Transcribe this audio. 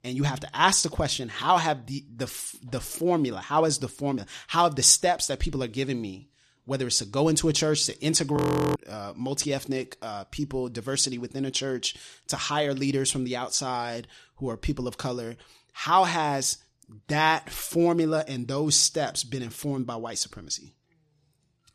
and you have to ask the question how have the, the the formula how is the formula how have the steps that people are giving me whether it's to go into a church, to integrate uh, multi ethnic uh, people, diversity within a church, to hire leaders from the outside who are people of color, how has that formula and those steps been informed by white supremacy?